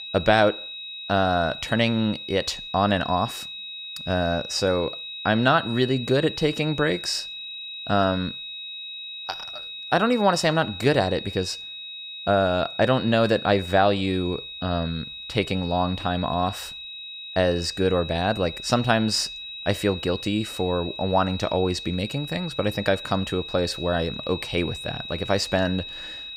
about uh turning it on and off uh so i'm not really good at taking breaks um i don't even want to say i'm not good at it because uh i don't know that i value um taking long time off as good or bad like sometimes i feel guilty for wanting to always be making things but i think i've come to a place where i am okay with that like if i spend